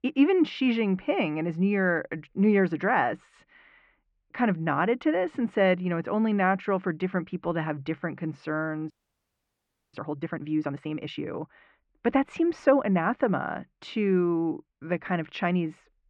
even xi jinping in his new year new year's address kind of nodded to this and said you know it's only natural for different people to have different concerns or hold different views on the same issue But that seems so anathema to the kind of Chinese